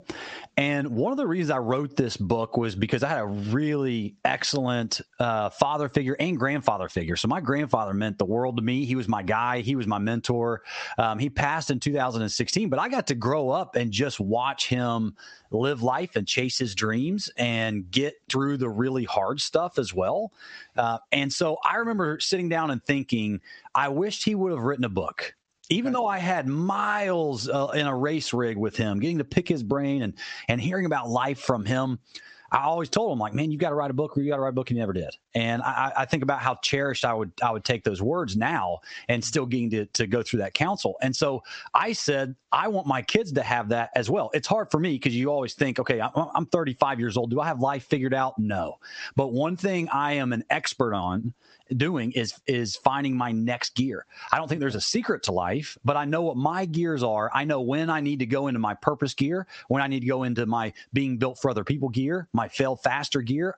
and one of the reasons I wrote this book was because I had a really excellent uh, father figure and grandfather figure. So my grandfather meant the world to me. He was my guy, he was my mentor. Um, he passed in 2016, but I got to grow up and just watch him live life and chase his dreams and get through the really hard stuff as well. Uh, and so I remember sitting down and thinking, I wished he would have written a book even though i had miles uh, in a race rig with him getting to pick his brain and, and hearing about life from him i always told him like man you got to write a book or you got to write a book and you never did and I, I think about how cherished I would, I would take those words now and still getting to, to go through that counsel and so i said i want my kids to have that as well it's hard for me because you always think okay i'm 35 years old do i have life figured out no but one thing i am an expert on doing is, is finding my next gear I don't think there's a secret to life, but I know what my gears are. I know when I need to go into my purpose gear, when I need to go into my being built for other people gear, my fail faster gear.